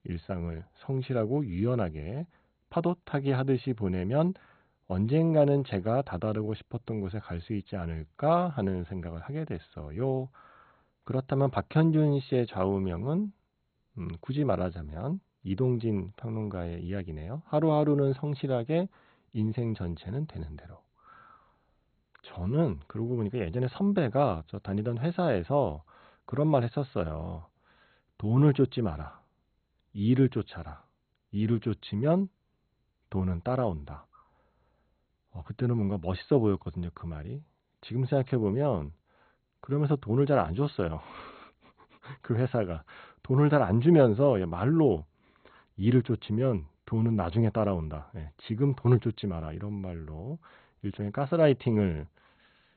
일상을 성실하고 유연하게 파도타기 하듯이 보내면 언젠가는 제가 다다르고 싶었던 곳에 갈수 있지 않을까 하는 생각을 하게 됐어요. 그렇다면 박현준 씨의 좌우명은 음, 굳이 말하자면 이동진 평론가의 이야기네요. 하루하루는 성실하게 인생 전체는 되는 대로. 저는 그러고 보니까 예전에 선배가 저 다니던 회사에서 그런 말 했었어요. 돈을 쫓지 마라. 일을 쫓아라. 일을 쫓으면 돈은 따라온다. 어, 그때는 뭔가 멋있어 보였거든요, 그 말이. 지금 생각해 보면 그러면서 돈을 잘안 줬어요. 그 회사가 돈을 잘안 주면서 말로 일을 쫓으면 돈은 나중에 따라온다. 예, 지금 돈을 쫓지 마라. 이런 말로 일종의 가스라이팅을